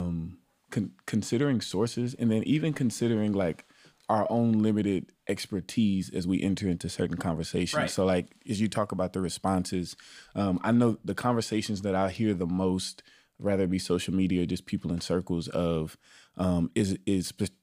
con- considering sources, and then even considering like. Our own limited expertise as we enter into certain conversations right. so like as you talk about the responses um, I know the conversations that I hear the most rather be social media or just people in circles of um, is is spe-